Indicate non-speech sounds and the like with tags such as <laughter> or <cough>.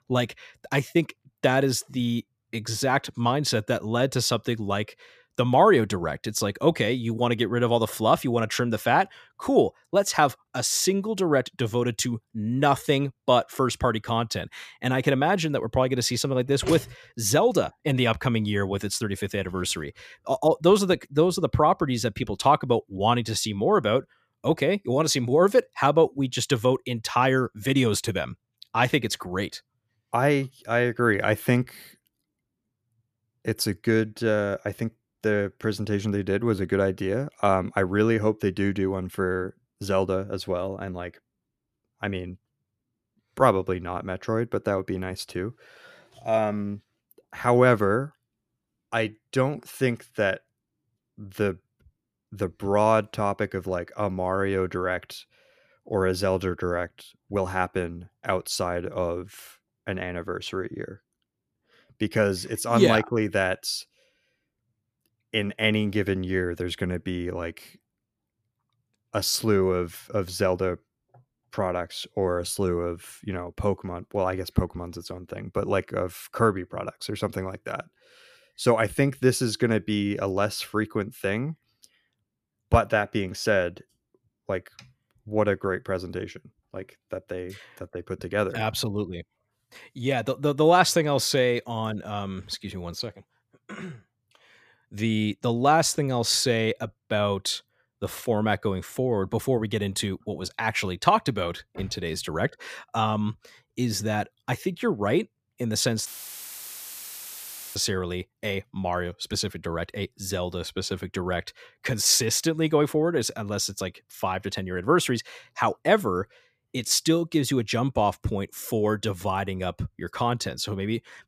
like I think that is the exact mindset that led to something like the Mario Direct. It's like, okay, you want to get rid of all the fluff, you want to trim the fat. Cool, let's have a single direct devoted to nothing but first party content. And I can imagine that we're probably going to see something like this with <laughs> Zelda in the upcoming year with its 35th anniversary. All, all, those are the those are the properties that people talk about wanting to see more about. Okay, you want to see more of it? How about we just devote entire videos to them? I think it's great. I I agree. I think it's a good. Uh, I think the presentation they did was a good idea. Um, I really hope they do do one for Zelda as well. And like, I mean, probably not Metroid, but that would be nice too. Um, however, I don't think that the the broad topic of like a mario direct or a zelda direct will happen outside of an anniversary year because it's unlikely yeah. that in any given year there's going to be like a slew of of zelda products or a slew of you know pokemon well i guess pokemon's its own thing but like of kirby products or something like that so i think this is going to be a less frequent thing but that being said like what a great presentation like that they that they put together absolutely yeah the, the the last thing i'll say on um excuse me one second the the last thing i'll say about the format going forward before we get into what was actually talked about in today's direct um is that i think you're right in the sense necessarily a mario specific direct a zelda specific direct consistently going forward is, unless it's like five to ten year adversaries however it still gives you a jump off point for dividing up your content so maybe